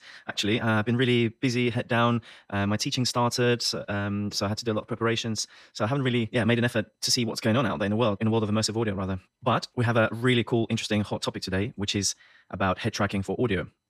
actually uh, i've been really busy head down uh, my teaching started so, um, so i had to do a lot of preparations so i haven't really yeah, made an effort to see what's going on out there in the world in the world of immersive audio rather but we have a really cool interesting hot topic today which is about head tracking for audio